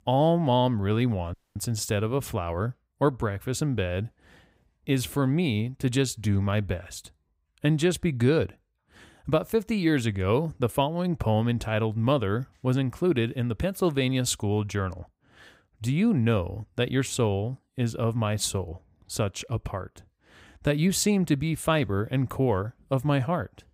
all mom really wants instead of a flower or breakfast in bed is for me to just do my best and just be good. About 50 years ago, the following poem entitled Mother was included in the Pennsylvania School Journal. Do you know that your soul is of my soul such a part that you seem to be fiber and core of my heart?